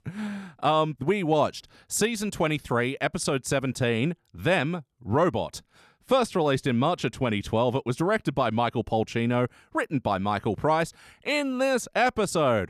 Um, We watched season 23, episode 17, them robot. First released in March of 2012, it was directed by Michael Polcino, written by Michael Price. In this